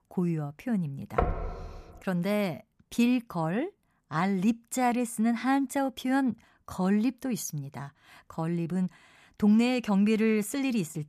고유어 표현입니다. 그런데 길걸, 알립자를 쓰는 한자어 표현 걸립도 있습니다. 걸립은 동네에 경비를 쓸 일이 있을